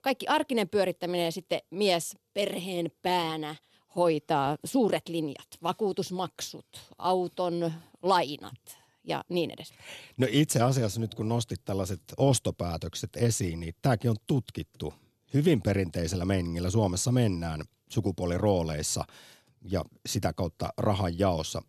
kaikki, arkinen pyörittäminen ja sitten mies perheen päänä hoitaa suuret linjat, vakuutusmaksut, auton lainat. Ja niin edes. No itse asiassa nyt kun nostit tällaiset ostopäätökset esiin, niin tämäkin on tutkittu. Hyvin perinteisellä meningillä Suomessa mennään sukupuolirooleissa ja sitä kautta rahan jaossa.